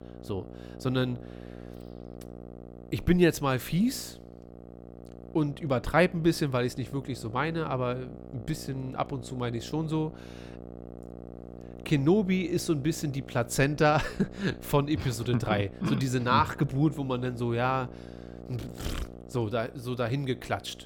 So. Sondern ich bin jetzt mal fies. Und übertreibe ein bisschen, weil ich es nicht wirklich so meine, aber ein bisschen ab und zu meine ich es schon so. Kenobi ist so ein bisschen die Plazenta von Episode 3. So diese Nachgeburt, wo man dann so, ja, so, da, so dahin geklatscht,